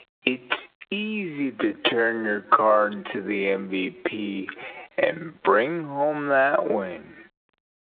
it's easy to turn your car into the MVP and bring home that win.